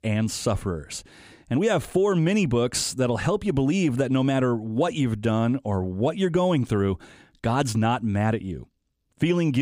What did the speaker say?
and sufferers. And we have four mini books that'll help you believe that no matter what you've done or what you're going through, God's not mad at you. Feeling